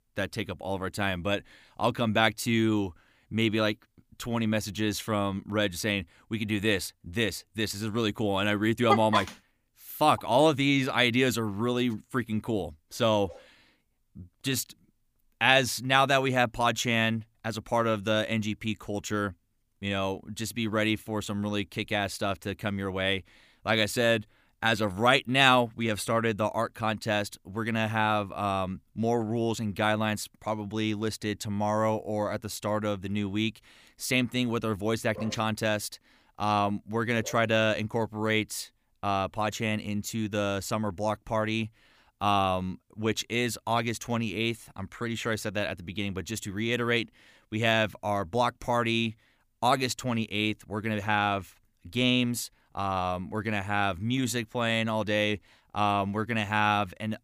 that take up all of our time, but I'll come back to maybe like Twenty messages from Reg saying we can do this, this, this, this. is really cool, and I read through them all. I'm like, fuck, all of these ideas are really freaking cool. So, just as now that we have PodChan as a part of the NGP culture, you know, just be ready for some really kick-ass stuff to come your way. Like I said. As of right now, we have started the art contest. We're going to have um, more rules and guidelines probably listed tomorrow or at the start of the new week. Same thing with our voice acting contest. Um, we're going to try to incorporate uh, Podchan into the summer block party, um, which is August 28th. I'm pretty sure I said that at the beginning, but just to reiterate, we have our block party August 28th. We're going to have games. Um, we're going to have music playing all day. Um, we're going to have an